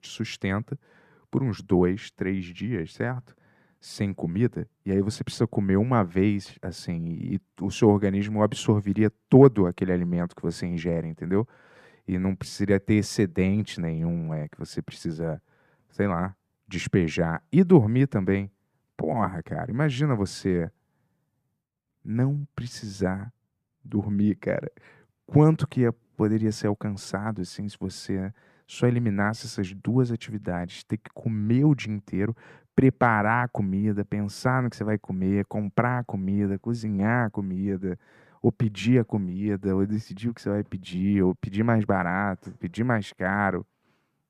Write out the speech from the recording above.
te sustenta por uns dois três dias certo sem comida e aí você precisa comer uma vez assim e o seu organismo absorveria todo aquele alimento que você ingere entendeu e não precisaria ter excedente nenhum é que você precisa sei lá despejar e dormir também porra cara imagina você não precisar Dormir, cara. Quanto que poderia ser alcançado assim, se você só eliminasse essas duas atividades? Ter que comer o dia inteiro, preparar a comida, pensar no que você vai comer, comprar a comida, cozinhar a comida, ou pedir a comida, ou decidir o que você vai pedir, ou pedir mais barato, pedir mais caro.